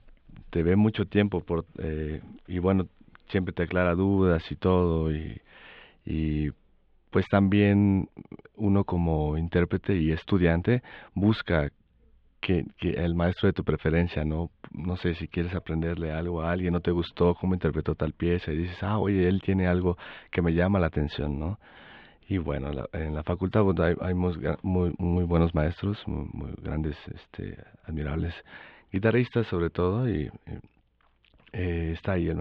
te ve mucho tiempo por eh, y bueno ...siempre te aclara dudas y todo y, y pues también uno como intérprete y estudiante busca que, que el maestro de tu preferencia, ¿no? no sé, si quieres aprenderle algo a alguien, no te gustó, cómo interpretó tal pieza y dices, ah, oye, él tiene algo que me llama la atención, ¿no? Y bueno, la, en la facultad hay, hay muy, muy, muy buenos maestros, muy, muy grandes, este, admirables guitarristas sobre todo y... y eh, está ahí el